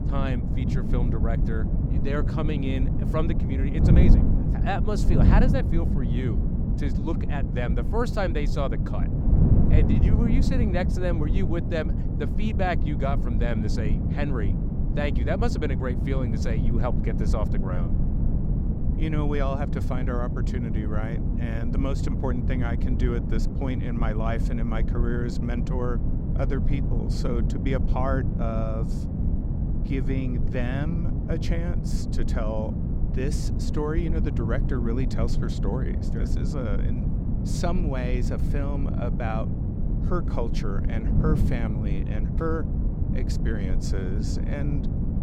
time feature film director. They're coming in from the community. It's amazing. That's- that must feel. How does that feel for you to look at them the first time they saw the cut? And did you, were you sitting next to them? Were you with them? The feedback you got from them to say, Henry, thank you. That must have been a great feeling to say you helped get this off the ground. You know, we all have to find our opportunity, right? And the most important thing I can do at this point in my life and in my career is mentor other people. So to be a part of giving them a chance to tell this story, you know, the director really tells her stories. This is a, in some ways, a film about, her culture and her family and her experiences. And